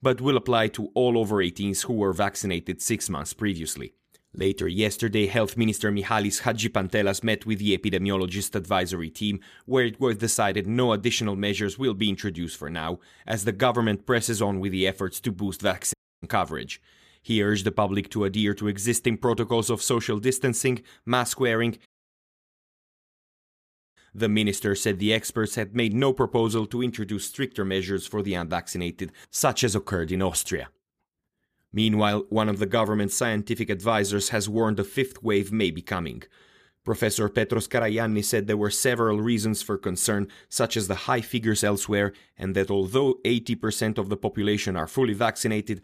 but will apply to all over 18s who were vaccinated six months previously. Later yesterday, Health Minister Mihalis Hadjipantelas met with the epidemiologist advisory team, where it was decided no additional measures will be introduced for now, as the government presses on with the efforts to boost vaccination coverage. He urged the public to adhere to existing protocols of social distancing, mask wearing, The minister said the experts had made no proposal to introduce stricter measures for the unvaccinated, such as occurred in Austria. Meanwhile, one of the government's scientific advisors has warned a fifth wave may be coming. Professor Petros Karayiannis said there were several reasons for concern, such as the high figures elsewhere, and that although 80% of the population are fully vaccinated,